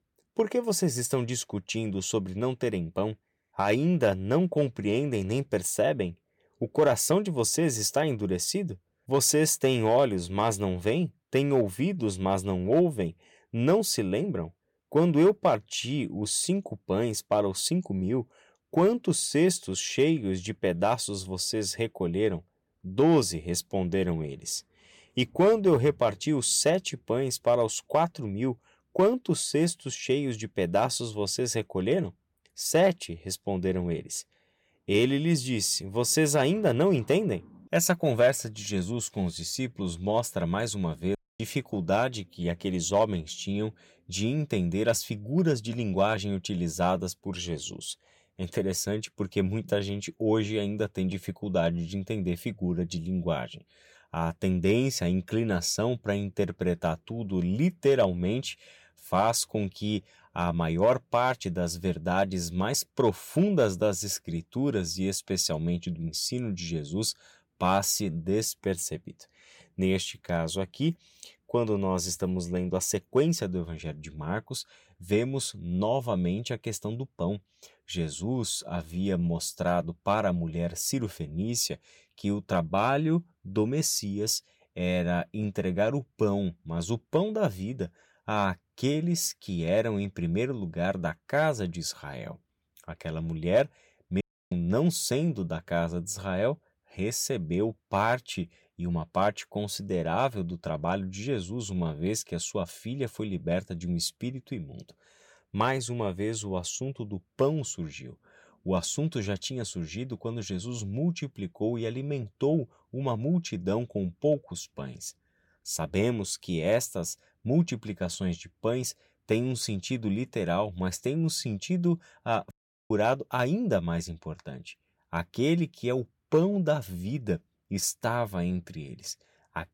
Por que vocês estão discutindo sobre não terem pão? Ainda não compreendem nem percebem? O coração de vocês está endurecido? Vocês têm olhos, mas não veem? Têm ouvidos, mas não ouvem? Não se lembram? Quando eu parti os cinco pães para os cinco mil, quantos cestos cheios de pedaços vocês recolheram? Doze responderam eles. E quando eu reparti os sete pães para os quatro mil, quantos cestos cheios de pedaços vocês recolheram? Sete responderam eles. Ele lhes disse: Vocês ainda não entendem? Essa conversa de Jesus com os discípulos mostra mais uma vez dificuldade que aqueles homens tinham de entender as figuras de linguagem utilizadas por Jesus. É interessante porque muita gente hoje ainda tem dificuldade de entender figura de linguagem. A tendência, a inclinação para interpretar tudo literalmente faz com que a maior parte das verdades mais profundas das Escrituras e especialmente do ensino de Jesus. Passe despercebido. Neste caso aqui, quando nós estamos lendo a sequência do Evangelho de Marcos, vemos novamente a questão do pão. Jesus havia mostrado para a mulher cirofenícia que o trabalho do Messias era entregar o pão, mas o pão da vida àqueles que eram em primeiro lugar da casa de Israel. Aquela mulher, mesmo não sendo da casa de Israel, Recebeu parte e uma parte considerável do trabalho de Jesus, uma vez que a sua filha foi liberta de um espírito imundo. Mais uma vez, o assunto do pão surgiu. O assunto já tinha surgido quando Jesus multiplicou e alimentou uma multidão com poucos pães. Sabemos que estas multiplicações de pães têm um sentido literal, mas têm um sentido ah, figurado ainda mais importante. Aquele que é o Pão da vida estava entre eles